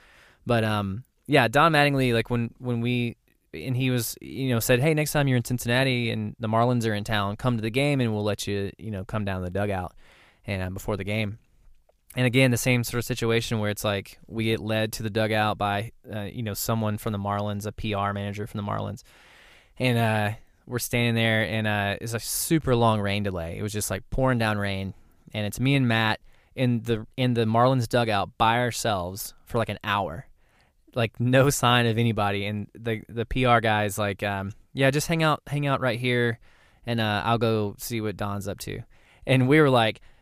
But um, yeah, Don Mattingly, like when, when we and he was you know said, hey, next time you're in Cincinnati and the Marlins are in town, come to the game and we'll let you you know come down to the dugout and uh, before the game. And again, the same sort of situation where it's like we get led to the dugout by uh, you know someone from the Marlins, a PR manager from the Marlins and uh we're standing there and uh it's a super long rain delay. It was just like pouring down rain and it's me and Matt in the in the Marlins dugout by ourselves for like an hour. Like no sign of anybody and the the PR guys like um yeah, just hang out hang out right here and uh I'll go see what Don's up to. And we were like